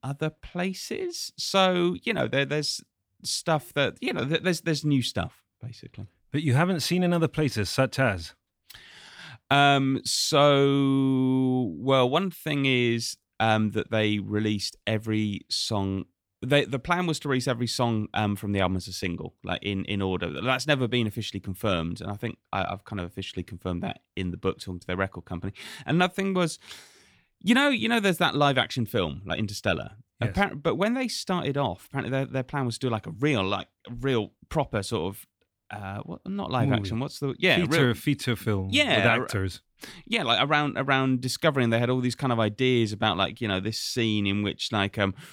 other places so you know there, there's stuff that you know there's there's new stuff basically that you haven't seen in other places such as um so well one thing is um that they released every song the the plan was to release every song um from the album as a single like in in order that's never been officially confirmed and i think I, i've kind of officially confirmed that in the book talking to their record company and another thing was you know you know there's that live action film like interstellar yes. apparently, but when they started off apparently their, their plan was to do like a real like real proper sort of uh, well, Not live Ooh, action. What's the yeah, feature, real, feature film? Yeah, with actors. Yeah, like around around discovering they had all these kind of ideas about like you know this scene in which like um